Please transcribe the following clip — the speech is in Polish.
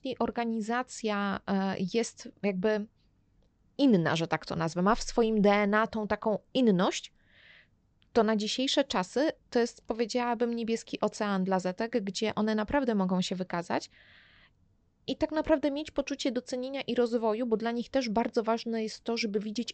organizacja jest jakby... Inna, że tak to nazwę, ma w swoim DNA tą taką inność, to na dzisiejsze czasy to jest powiedziałabym niebieski ocean dla zetek, gdzie one naprawdę mogą się wykazać i tak naprawdę mieć poczucie docenienia i rozwoju, bo dla nich też bardzo ważne jest to, żeby widzieć